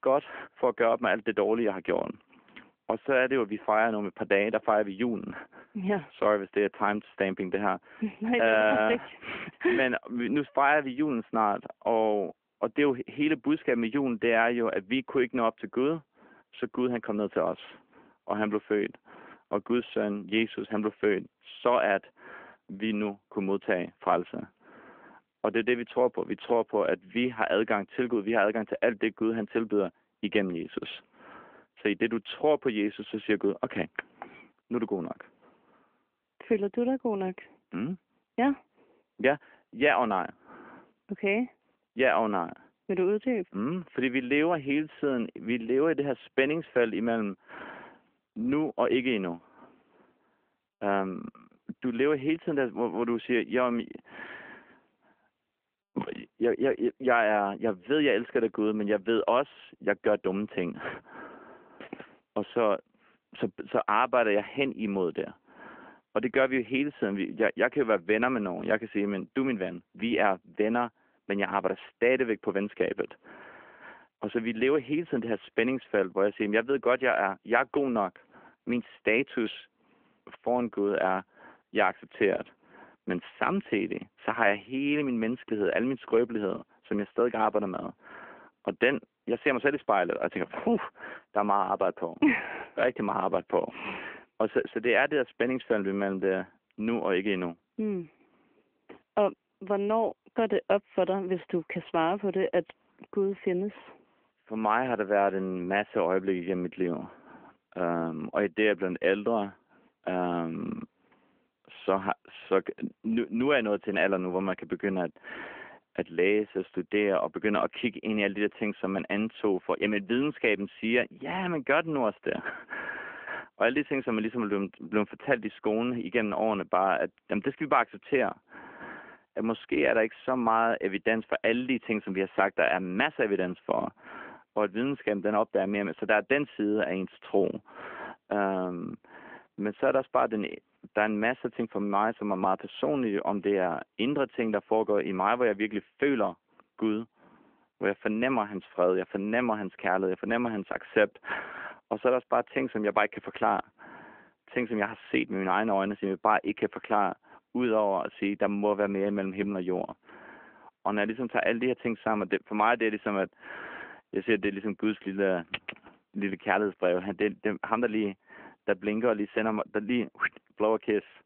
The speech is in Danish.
godt for at gøre op med alt det dårlige, jeg har gjort? Og så er det jo, at vi fejrer nogle med et par dage, der fejrer vi julen. Ja. Sorry, hvis det er timestamping, det her. Nej, det er uh, ikke. men nu fejrer vi julen snart, og, og, det er jo hele budskabet med julen, det er jo, at vi kunne ikke nå op til Gud, så Gud han kom ned til os, og han blev født. Og Guds søn, Jesus, han blev født, så at vi nu kunne modtage frelse. Og det er det, vi tror på. Vi tror på, at vi har adgang til Gud. Vi har adgang til alt det Gud, han tilbyder igennem Jesus. Så i det, du tror på Jesus, så siger Gud, okay, nu er du god nok. Føler du dig god nok? Mm. Ja? Ja. Ja og nej. Okay. Ja og nej. Vil du uddybe? Mm. Fordi vi lever hele tiden, vi lever i det her spændingsfald imellem nu og ikke endnu. Um, du lever hele tiden der, hvor, hvor du siger, ja, jeg, jeg, jeg, er, jeg ved, jeg elsker dig, Gud, men jeg ved også, jeg gør dumme ting. Og så, så, så arbejder jeg hen imod det. Og det gør vi jo hele tiden. Jeg, jeg kan jo være venner med nogen. Jeg kan sige, men du er min ven. Vi er venner, men jeg arbejder stadigvæk på venskabet. Og så vi lever hele tiden det her spændingsfelt, hvor jeg siger, men, jeg ved godt, jeg er, jeg er god nok. Min status foran Gud er, jeg er accepteret. Men samtidig, så har jeg hele min menneskelighed, al min skrøbelighed, som jeg stadig arbejder med. Og den, jeg ser mig selv i spejlet, og jeg tænker, Puh, der er meget arbejde på. Rigtig meget arbejde på. Og så, så det er det der mellem det nu og ikke endnu. Mm. Og hvornår går det op for dig, hvis du kan svare på det, at Gud findes? For mig har der været en masse øjeblikke igennem mit liv. Um, og i det, jeg er blevet ældre, um så, så nu, nu, er jeg nået til en alder nu, hvor man kan begynde at, at læse og studere og begynde at kigge ind i alle de der ting, som man antog for. Jamen, videnskaben siger, ja, men gør det nu også det. og alle de ting, som man ligesom er blevet, blevet, fortalt i skolen igennem årene, bare, at jamen, det skal vi bare acceptere. At måske er der ikke så meget evidens for alle de ting, som vi har sagt, der er masser af evidens for. Og at videnskaben, den opdager mere. Så der er den side af ens tro. Um men så er der også bare den, der er en masse ting for mig, som er meget personlige, om det er indre ting, der foregår i mig, hvor jeg virkelig føler Gud, hvor jeg fornemmer hans fred, jeg fornemmer hans kærlighed, jeg fornemmer hans accept. Og så er der også bare ting, som jeg bare ikke kan forklare. Ting, som jeg har set med mine egne øjne, som jeg bare ikke kan forklare, udover at sige, der må være mere mellem himlen og jord. Og når jeg ligesom tager alle de her ting sammen, og det, for mig det er det ligesom, at jeg ser, det er ligesom Guds lille, lille kærlighedsbrev. det, det, er ham, der lige, der blinker og lige sender mig, der lige blow kiss.